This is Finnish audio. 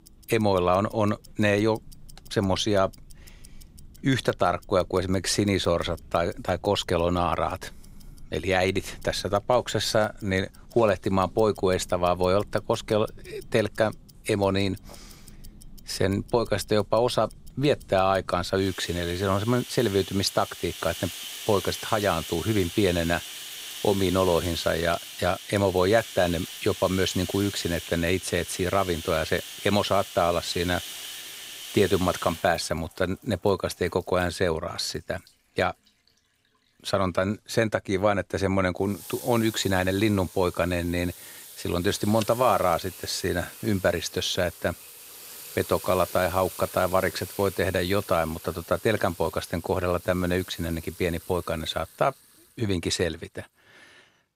emoilla on, on, ne ei ole semmoisia yhtä tarkkoja kuin esimerkiksi sinisorsat tai, tai koskelonaaraat. Eli äidit tässä tapauksessa, niin huolehtimaan poikuista, vaan voi olla, että telkkäemo, niin sen poikasta jopa osa viettää aikaansa yksin. Eli se on semmoinen selviytymistaktiikka, että ne poikaset hajaantuu hyvin pienenä omiin oloihinsa ja, ja, emo voi jättää ne jopa myös niin yksin, että ne itse etsii ravintoa ja se emo saattaa olla siinä tietyn matkan päässä, mutta ne poikasti ei koko ajan seuraa sitä. Ja sanon tämän sen takia vain, että semmoinen kun on yksinäinen linnunpoikainen, niin silloin on tietysti monta vaaraa sitten siinä ympäristössä, että petokala tai haukka tai varikset voi tehdä jotain, mutta tota telkänpoikasten kohdalla tämmöinen yksinäinenkin pieni poikainen saattaa hyvinkin selvitä.